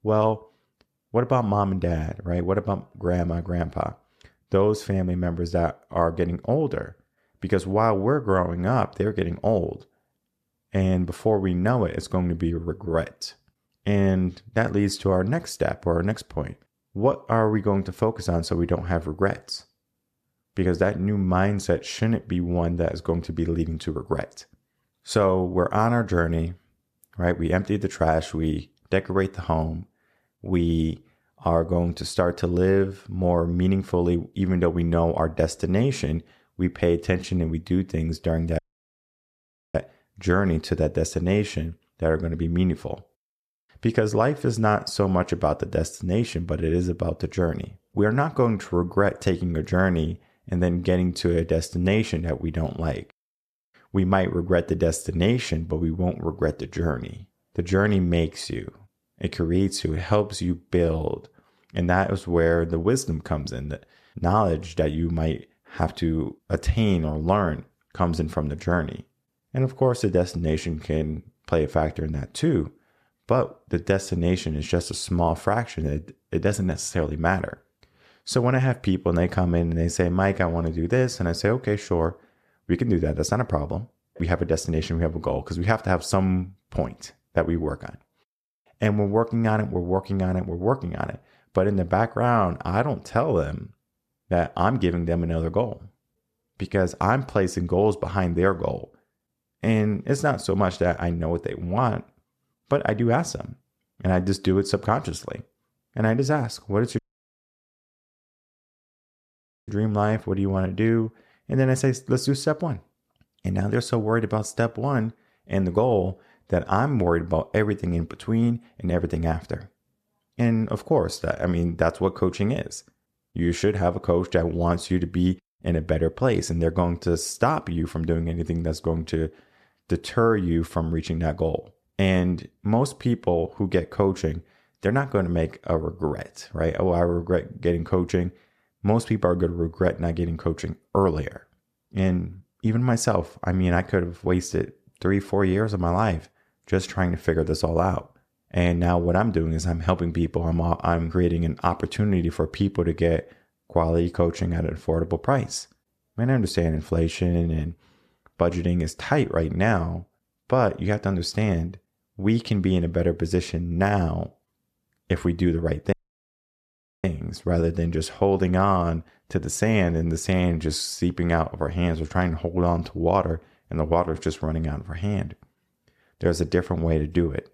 well, what about mom and dad right what about grandma grandpa those family members that are getting older because while we're growing up they're getting old and before we know it it's going to be regret and that leads to our next step or our next point what are we going to focus on so we don't have regrets because that new mindset shouldn't be one that is going to be leading to regret so we're on our journey right we empty the trash we decorate the home we are going to start to live more meaningfully, even though we know our destination. We pay attention and we do things during that journey to that destination that are going to be meaningful. Because life is not so much about the destination, but it is about the journey. We are not going to regret taking a journey and then getting to a destination that we don't like. We might regret the destination, but we won't regret the journey. The journey makes you, it creates you, it helps you build. And that is where the wisdom comes in, the knowledge that you might have to attain or learn comes in from the journey. And of course, the destination can play a factor in that too. But the destination is just a small fraction, it, it doesn't necessarily matter. So when I have people and they come in and they say, Mike, I want to do this. And I say, Okay, sure, we can do that. That's not a problem. We have a destination, we have a goal because we have to have some point that we work on. And we're working on it, we're working on it, we're working on it. But in the background, I don't tell them that I'm giving them another goal because I'm placing goals behind their goal. And it's not so much that I know what they want, but I do ask them and I just do it subconsciously. And I just ask, what is your dream life? What do you want to do? And then I say, let's do step one. And now they're so worried about step one and the goal that I'm worried about everything in between and everything after. And of course, that, I mean, that's what coaching is. You should have a coach that wants you to be in a better place, and they're going to stop you from doing anything that's going to deter you from reaching that goal. And most people who get coaching, they're not going to make a regret, right? Oh, I regret getting coaching. Most people are going to regret not getting coaching earlier. And even myself, I mean, I could have wasted three, four years of my life just trying to figure this all out. And now what I'm doing is I'm helping people. I'm, I'm creating an opportunity for people to get quality coaching at an affordable price. I, mean, I understand inflation and budgeting is tight right now, but you have to understand we can be in a better position now if we do the right things rather than just holding on to the sand and the sand just seeping out of our hands or trying to hold on to water and the water is just running out of our hand. There's a different way to do it.